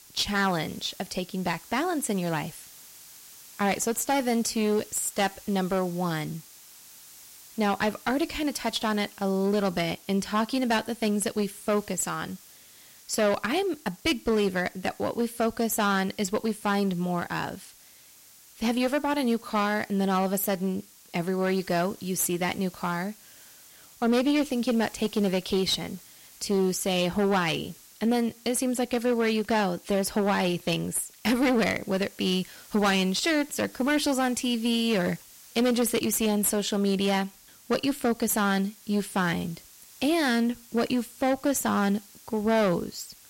challenge of taking back balance in your life. All right, so let's dive into step number one. Now, I've already kind of touched on it a little bit in talking about the things that we focus on. So, I'm a big believer that what we focus on is what we find more of. Have you ever bought a new car and then all of a sudden, everywhere you go, you see that new car? Or maybe you're thinking about taking a vacation. To say Hawaii. And then it seems like everywhere you go, there's Hawaii things everywhere, whether it be Hawaiian shirts or commercials on TV or images that you see on social media. What you focus on, you find. And what you focus on grows.